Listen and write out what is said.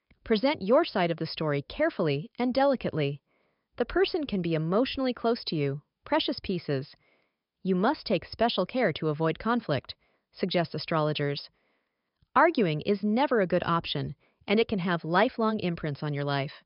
Present your side of the story carefully and delicately. The person can be emotionally close to you, precious pieces. You must take special care to avoid conflict, suggest astrologers. Arguing is never a good option. And it can have lifelong imprints on your life.